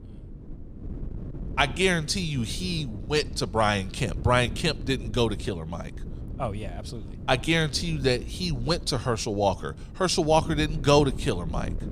Mm. I guarantee you, he went to Brian Kemp. Brian Kemp didn't go to Killer Mike. Oh yeah, absolutely. I guarantee you that he went to Herschel Walker. Herschel Walker didn't go to Killer Mike.